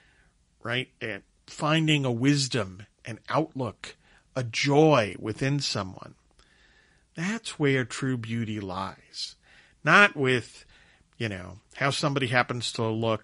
Right? And finding a wisdom, an outlook a joy within someone that's where true beauty lies not with you know how somebody happens to